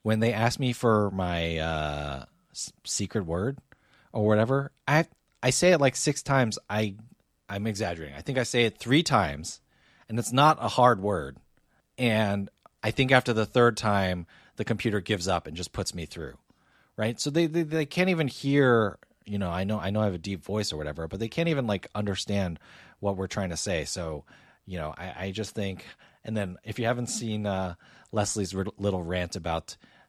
when they ask me for my uh, s- secret word or whatever i have, i say it like six times i i'm exaggerating i think i say it three times and it's not a hard word and i think after the third time the computer gives up and just puts me through right so they they, they can't even hear you know i know i know i have a deep voice or whatever but they can't even like understand what we're trying to say so you know i i just think and then if you haven't seen uh, leslie's r- little rant about